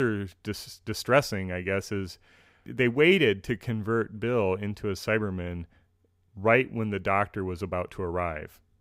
dis- distressing, I guess, is they waited to convert Bill into a Cyberman right when the doctor was about to arrive.